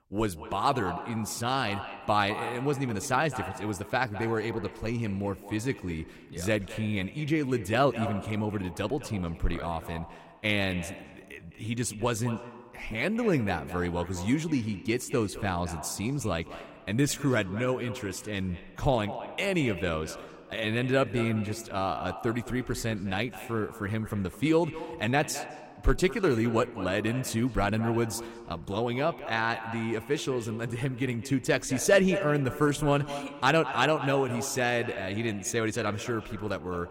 was bothered inside by it wasn't even the size difference. It was the fact that they were able to play him more physically. Yeah. Zed Key and EJ Liddell even came over to double team him pretty right. often. And he just wasn't handling that very well because usually he gets those fouls it seems like and this crew had no interest in calling any of those and ended up being just uh, a 33% night for, for him from the field and that's Particularly, what led into Brad Underwood's uh, blowing up at the officials and led to him getting two techs. He said he earned the first one. I don't. I don't know what he said. Uh, he didn't say what he said. I'm sure people that were